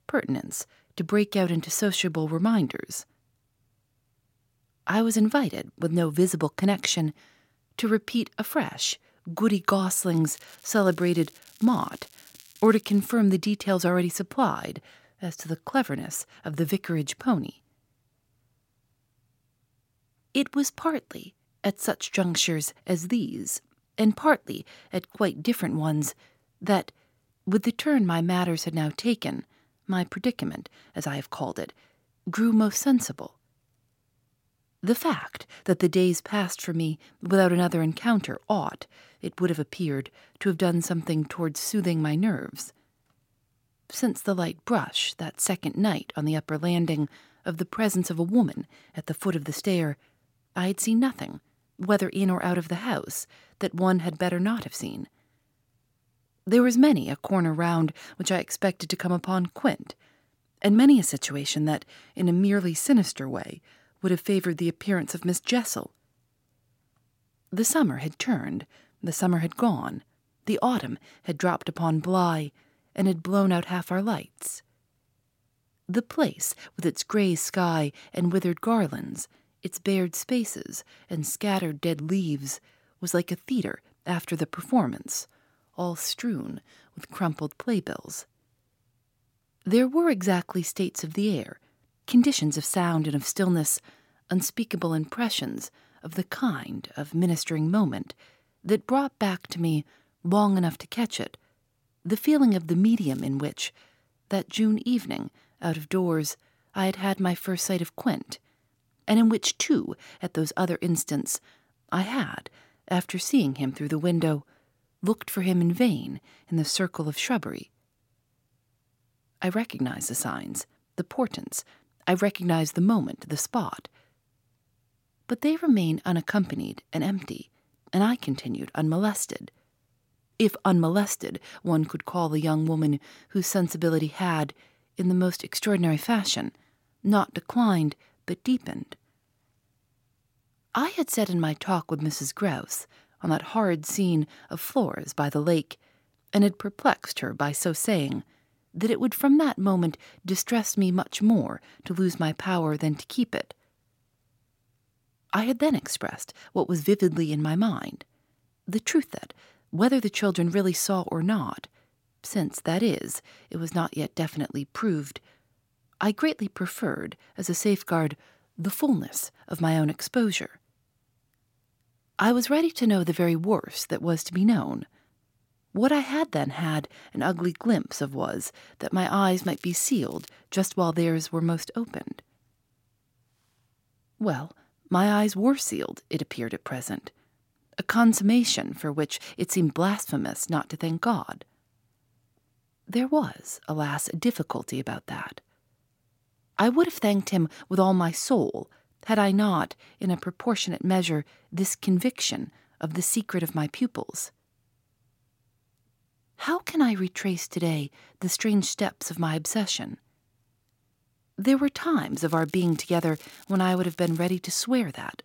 pertinence, to break out into sociable reminders. I was invited, with no visible connection, to repeat afresh Goody Gosling's celebrated mot, or to confirm the details already supplied as to the cleverness of the vicarage pony. It was partly at such junctures as these, and partly at quite different ones, that, with the turn my matters had now taken, my predicament, as I have called it, grew most sensible. The fact that the days passed for me without another encounter ought, it would have appeared, to have done something towards soothing my nerves. Since the light brush that second night on the upper landing of the presence of a woman at the foot of the stair, I had seen nothing, whether in or out of the house, that one had better not have seen. There was many a corner round which I expected to come upon Quint, and many a situation that, in a merely sinister way, would have favored the appearance of Miss Jessel. The summer had turned, the summer had gone, the autumn had dropped upon Bly and had blown out half our lights. The place, with its gray sky and withered garlands, its bared spaces and scattered dead leaves was like a theatre after the performance, all strewn with crumpled playbills. There were exactly states of the air, conditions of sound and of stillness, unspeakable impressions of the kind of ministering moment that brought back to me long enough to catch it the feeling of the medium in which, that June evening out of doors, I had had my first sight of Quint. And, in which, too, at those other instants, I had, after seeing him through the window, looked for him in vain in the circle of shrubbery, I recognised the signs, the portents, I recognised the moment, the spot, but they remain unaccompanied and empty, and I continued unmolested, if unmolested, one could call the young woman whose sensibility had, in the most extraordinary fashion, not declined. But deepened, I had said in my talk with Mrs. Grouse on that horrid scene of floors by the lake, and had perplexed her by so saying that it would from that moment distress me much more to lose my power than to keep it. I had then expressed what was vividly in my mind- the truth that whether the children really saw or not, since that is it was not yet definitely proved. I greatly preferred, as a safeguard, the fullness of my own exposure. I was ready to know the very worst that was to be known. What I had then had an ugly glimpse of was that my eyes might be sealed just while theirs were most opened. Well, my eyes were sealed, it appeared at present, a consummation for which it seemed blasphemous not to thank God. There was, alas, a difficulty about that. I would have thanked him with all my soul had I not, in a proportionate measure, this conviction of the secret of my pupils. How can I retrace today the strange steps of my obsession? There were times of our being together when I would have been ready to swear that,